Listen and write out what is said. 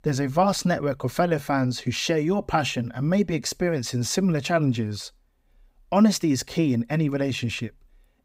There's a vast network of fellow fans who share your passion and may be experiencing similar challenges. Honesty is key in any relationship.